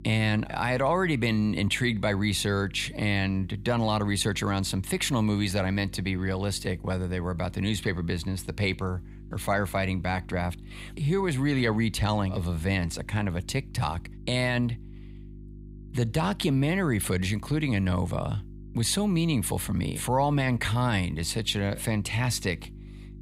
and I had already been intrigued by research and done a lot of research around some fictional movies that I meant to be realistic, whether they were about the newspaper business, the paper, or firefighting backdraft. Here was really a retelling of events, a kind of a TikTok. And the documentary footage, including ANOVA, was so meaningful for me for all mankind is such a fantastic